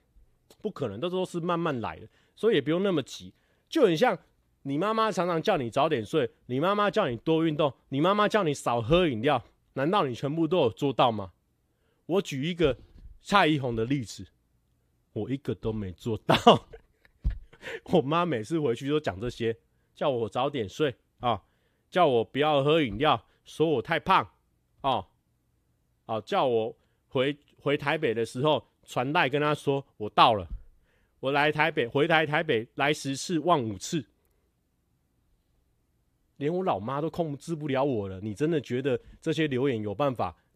，不可能，都是是慢慢来的，所以也不用那么急，就很像你妈妈常常叫你早点睡，你妈妈叫你多运动，你妈妈叫你少喝饮料，难道你全部都有做到吗？我举一个蔡依红的例子，我一个都没做到，我妈每次回去都讲这些，叫我早点睡啊。叫我不要喝饮料，说我太胖，哦，哦，叫我回回台北的时候传代跟他说我到了，我来台北回台台北来十次忘五次，连我老妈都控制不了我了。你真的觉得这些留言有办法